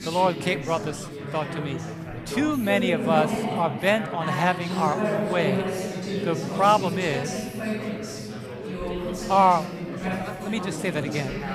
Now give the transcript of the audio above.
the Lord Kate brought this thought to me. Too many of us are bent on having our own way. The problem is our let me just say that again.